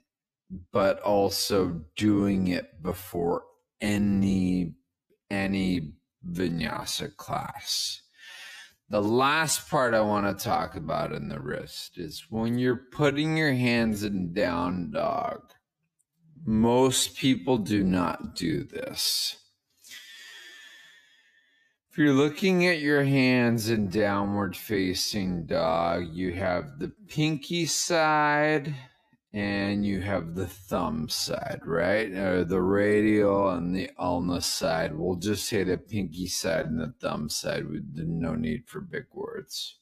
but also doing it before any any vinyasa class the last part i want to talk about in the wrist is when you're putting your hands in down dog most people do not do this if you're looking at your hands in downward facing dog you have the pinky side and you have the thumb side right or the radial and the ulna side we'll just say the pinky side and the thumb side with no need for big words